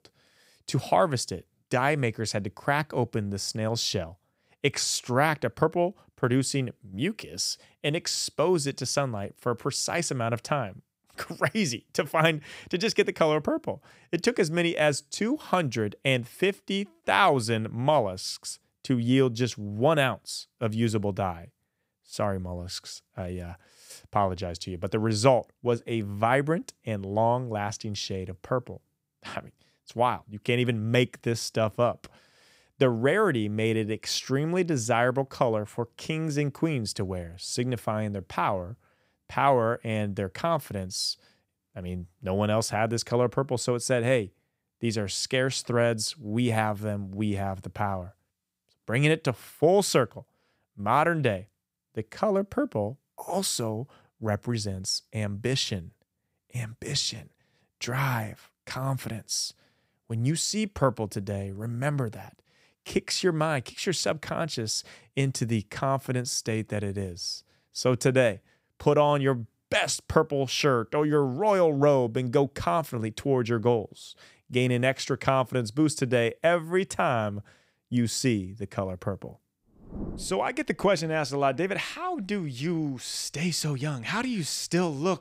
To harvest it, dye makers had to crack open the snail's shell, extract a purple-producing mucus, and expose it to sunlight for a precise amount of time. Crazy to find to just get the color of purple. It took as many as two hundred and fifty thousand mollusks to yield just one ounce of usable dye. Sorry, mollusks, I uh, apologize to you. But the result was a vibrant and long-lasting shade of purple. I mean, it's wild. You can't even make this stuff up. The rarity made it extremely desirable color for kings and queens to wear, signifying their power power and their confidence. I mean, no one else had this color purple, so it said, "Hey, these are scarce threads. We have them. We have the power." So bringing it to full circle, modern day, the color purple also represents ambition, ambition, drive, confidence. When you see purple today, remember that. Kicks your mind, kicks your subconscious into the confident state that it is. So today, put on your best purple shirt or your royal robe and go confidently towards your goals gain an extra confidence boost today every time you see the color purple. so i get the question asked a lot david how do you stay so young how do you still